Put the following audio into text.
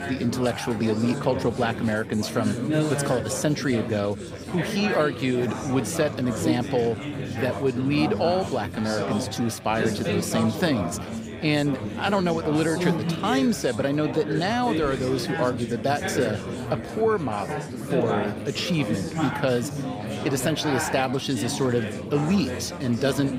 the intellectual, the elite, cultural black Americans from, let's call it a century ago, who he argued would set an example that would lead all black Americans to aspire to those same things. And I don't know what the literature at the time said, but I know that now there are those who argue that that's a, a poor model for achievement because. It essentially establishes a sort of elite and doesn't